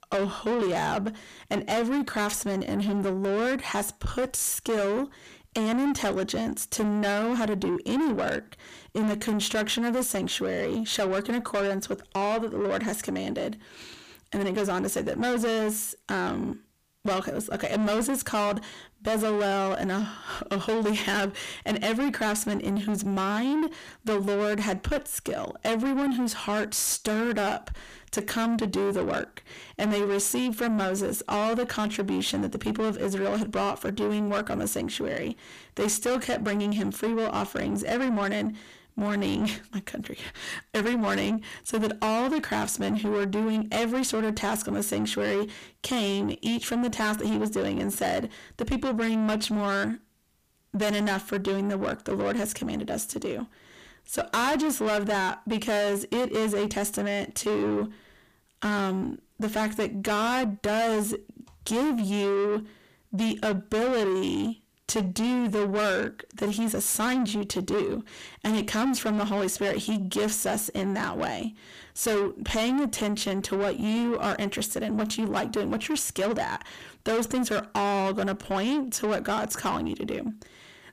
oholiab and every craftsman in whom the lord has put skill and intelligence to know how to do any work in the construction of the sanctuary shall work in accordance with all that the Lord has commanded. And then it goes on to say that Moses, um, well, okay, was, okay, and Moses called Bezalel and a, a holy have, and every craftsman in whose mind the Lord had put skill, everyone whose heart stirred up to come to do the work. And they received from Moses all the contribution that the people of Israel had brought for doing work on the sanctuary. They still kept bringing him freewill offerings every morning, morning, my country, every morning so that all the craftsmen who were doing every sort of task on the sanctuary came each from the task that he was doing and said, the people bring much more than enough for doing the work the Lord has commanded us to do. So I just love that because it is a testament to, um, The fact that God does give you the ability to do the work that He's assigned you to do, and it comes from the Holy Spirit, He gifts us in that way. So, paying attention to what you are interested in, what you like doing, what you're skilled at, those things are all going to point to what God's calling you to do.